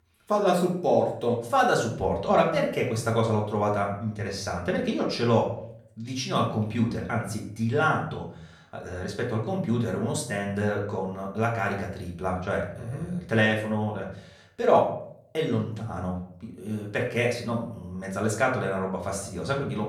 fa da supporto fa da supporto ora perché questa cosa l'ho trovata interessante perché io ce l'ho vicino al computer anzi di lato eh, rispetto al computer uno stand con la carica tripla cioè mm-hmm. eh, il telefono eh. però è lontano, perché se no in mezzo alle scatole è una roba fastidiosa, quindi lo,